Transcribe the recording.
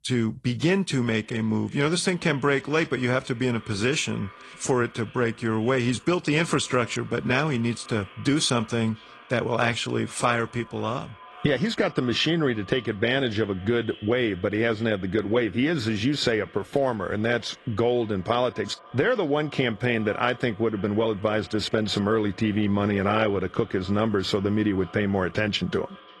to begin to make a move you know this thing can break late but you have to be in a position for it to break your way he's built the infrastructure but now he needs to do something that will actually fire people up yeah he's got the machinery to take advantage of a good wave but he hasn't had the good wave he is as you say a performer and that's gold in politics they're the one campaign that i think would have been well advised to spend some early tv money in iowa to cook his numbers so the media would pay more attention to him